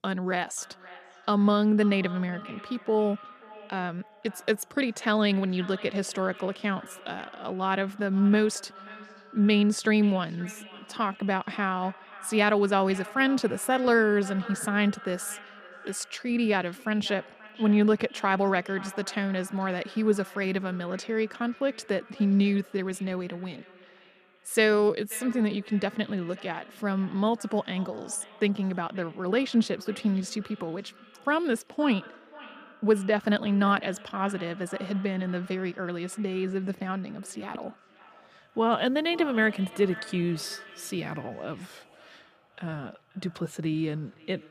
unrest among the Native American people. Um, it's it's pretty telling when you look at historical accounts. Uh, a lot of the most mainstream ones talk about how Seattle was always a friend to the settlers, and he signed this, this treaty out of friendship. When you look at tribal records, the tone is more that he was afraid of a military conflict that he knew that there was no way to win. So it's something that you can definitely look at from multiple angles, thinking about the relationships between these two people, which from this point was definitely not as positive as it had been in the very earliest days of the founding of Seattle. Well, and the Native Americans did accuse Seattle of. Uh, Duplicity and it